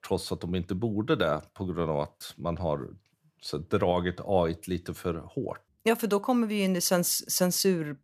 trots att de inte borde det på grund av att man har dragit AI lite för hårt. Ja, för då kommer vi in i cens-